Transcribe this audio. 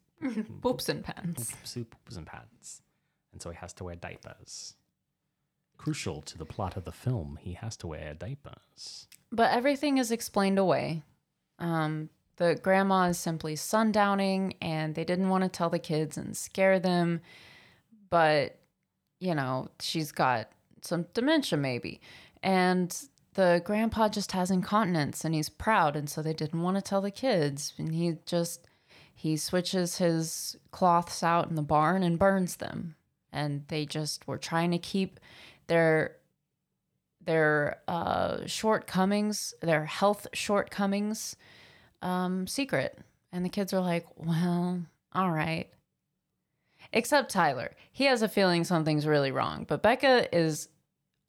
Poops and pants. and pants. And so he has to wear diapers. Crucial to the plot of the film, he has to wear diapers. But everything is explained away. Um, the grandma is simply sundowning, and they didn't want to tell the kids and scare them. But, you know, she's got some dementia, maybe. And the grandpa just has incontinence, and he's proud, and so they didn't want to tell the kids, and he just... He switches his cloths out in the barn and burns them, and they just were trying to keep their their uh, shortcomings, their health shortcomings, um, secret. And the kids are like, "Well, all right." Except Tyler, he has a feeling something's really wrong. But Becca is